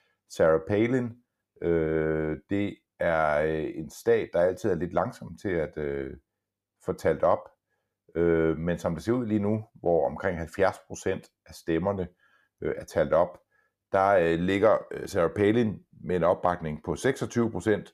Sarah Palin. Øh, det er øh, en stat, der altid er lidt langsom til at øh, få talt op. Men som det ser ud lige nu, hvor omkring 70 af stemmerne øh, er talt op, der øh, ligger Sarah Palin med en opbakning på 26